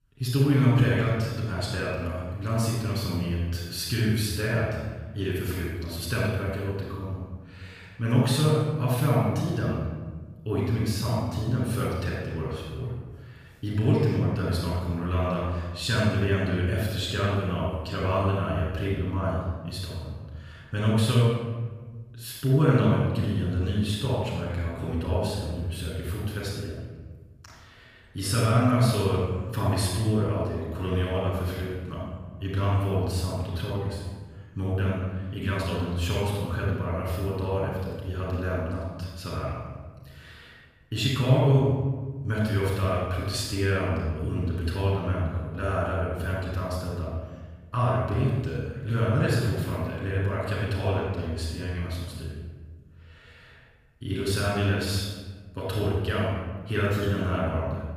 Historien har präglat de här städerna. Ibland sitter de som i ett skruvstäd i det förflutna som ständigt verkar återkomma. Men också av framtiden och inte minst samtiden föll tätt i våra spår. I Baltimore, där vi snart kommer att landa, kände vi ändå efterskalven av kravallerna i april och maj i staden. Men också spåren av en gryande nystart som verkar ha kommit av sig och nu söker fotfäste igen. I Savannah så fann vi spår av det koloniala förflutna, ibland våldsamt och tragiskt. Morden i grannstaden Charleston skedde bara några få dagar efter att vi hade lämnat Savannah. I Chicago mötte vi ofta protesterande och underbetalda människor, lärare och offentligt anställda. Arbete, lönar det sig fortfarande eller är det bara kapitalet och investeringarna som styr? I Los Angeles var torkan hela tiden närvarande.